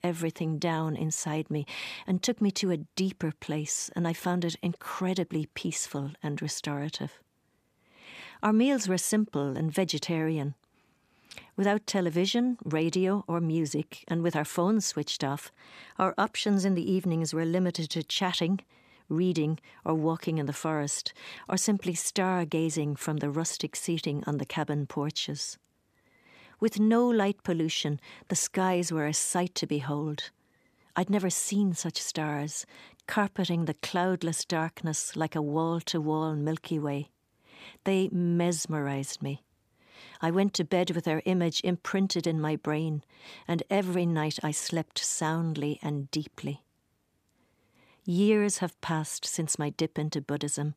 everything down inside me and took me to a deeper place and i found it incredibly peaceful and restorative. our meals were simple and vegetarian without television radio or music and with our phones switched off our options in the evenings were limited to chatting reading or walking in the forest or simply star gazing from the rustic seating on the cabin porches. With no light pollution, the skies were a sight to behold. I'd never seen such stars, carpeting the cloudless darkness like a wall to wall Milky Way. They mesmerized me. I went to bed with their image imprinted in my brain, and every night I slept soundly and deeply. Years have passed since my dip into Buddhism,